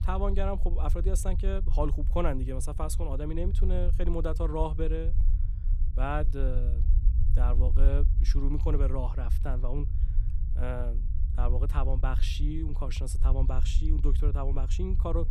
توانگر هم خب افرادی هستن که حال خوب کنن دیگه مثلا فرض کن آدمی نمیتونه خیلی مدت راه بره بعد در واقع شروع میکنه به راه رفتن و اون در واقع توانبخشی اون کارشناس توانبخشی اون دکتر توانبخشی این کار رو